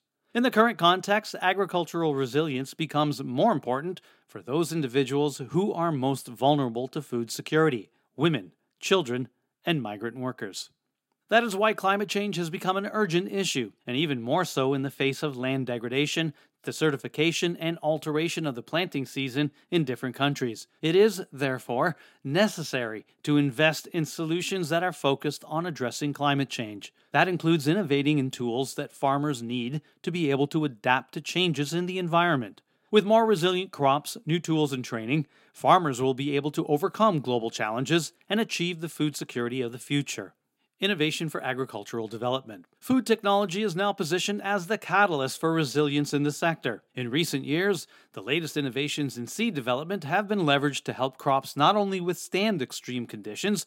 In the current context, agricultural resilience becomes more important for those individuals who are most vulnerable to food security women, children, and migrant workers. That is why climate change has become an urgent issue, and even more so in the face of land degradation, desertification, and alteration of the planting season in different countries. It is, therefore, necessary to invest in solutions that are focused on addressing climate change. That includes innovating in tools that farmers need to be able to adapt to changes in the environment. With more resilient crops, new tools, and training, farmers will be able to overcome global challenges and achieve the food security of the future. Innovation for agricultural development. Food technology is now positioned as the catalyst for resilience in the sector. In recent years, the latest innovations in seed development have been leveraged to help crops not only withstand extreme conditions,